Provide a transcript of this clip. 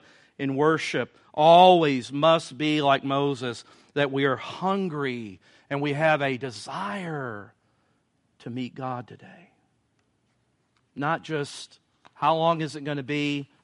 in worship always must be like Moses that we are hungry and we have a desire to meet God today. Not just how long is it going to be.